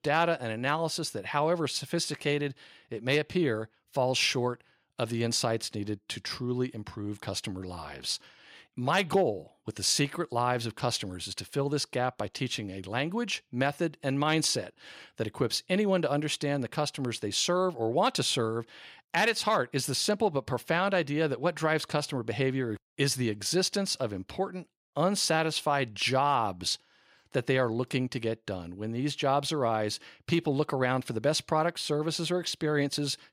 data and analysis that, however sophisticated it may appear, Falls short of the insights needed to truly improve customer lives. My goal with the secret lives of customers is to fill this gap by teaching a language, method, and mindset that equips anyone to understand the customers they serve or want to serve. At its heart is the simple but profound idea that what drives customer behavior is the existence of important, unsatisfied jobs. That they are looking to get done. When these jobs arise, people look around for the best products, services, or experiences